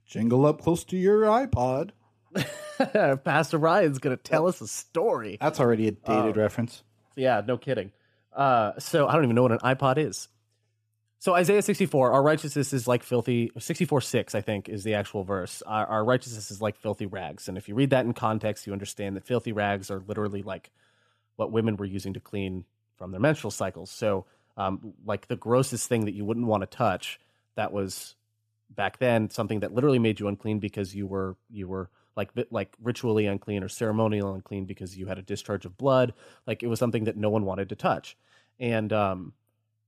jingle up close to your iPod. pastor Ryan's going to tell well, us a story. That's already a dated um, reference. Yeah. No kidding. Uh, so I don't even know what an iPod is. So Isaiah 64, our righteousness is like filthy 64, six, I think is the actual verse. Our, our righteousness is like filthy rags. And if you read that in context, you understand that filthy rags are literally like what women were using to clean from their menstrual cycles. So, um, like the grossest thing that you wouldn't want to touch, that was back then something that literally made you unclean because you were you were like like ritually unclean or ceremonial unclean because you had a discharge of blood. Like it was something that no one wanted to touch. And